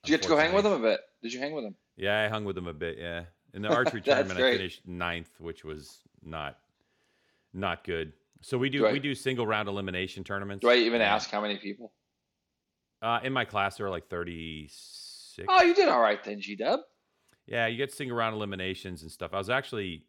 you get to go hang with them a bit? Did you hang with them? Yeah, I hung with them a bit. Yeah, in the archery tournament, I finished ninth, which was not not good. So we do Do we do single round elimination tournaments. Do I even ask how many people? uh, In my class, there were like thirty six. Oh, you did all right then, G Dub. Yeah, you get single round eliminations and stuff. I was actually,